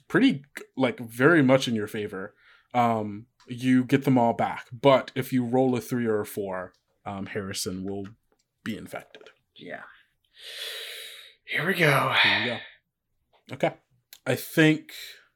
pretty like very much in your favor, um, you get them all back. But if you roll a three or a four, um Harrison will be infected. Yeah. Here we go. Here we go. Okay. I think